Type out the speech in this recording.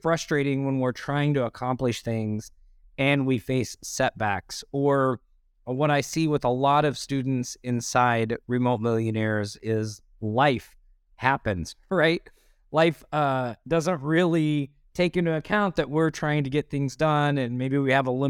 when we're trying to accomplish things and we face setbacks or. What I see with a lot of students inside remote millionaires is life happens, right? Life uh, doesn't really take into account that we're trying to get things done and maybe we have a